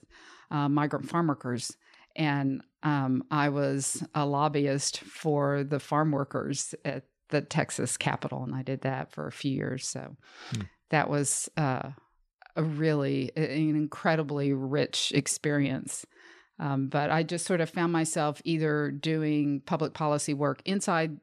uh, migrant farm workers and um, i was a lobbyist for the farm workers at the texas capitol and i did that for a few years so hmm. that was uh, a really an incredibly rich experience um, but i just sort of found myself either doing public policy work inside